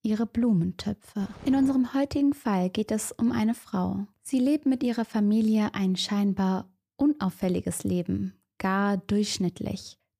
Ihre Blumentöpfe. In unserem heutigen Fall geht es um eine Frau. Sie lebt mit ihrer Familie ein scheinbar unauffälliges Leben, gar durchschnittlich.